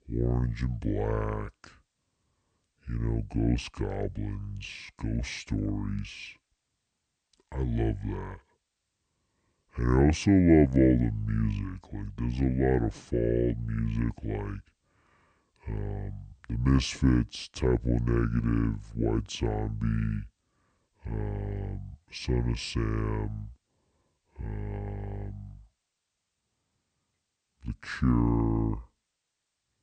orange and black, you know, ghost goblins, ghost stories. I love that, and I also love all the music. Like, there's a lot of fall music, like um, the Misfits, Typo Negative, White Zombie, um, Son of Sam, um, The Cure.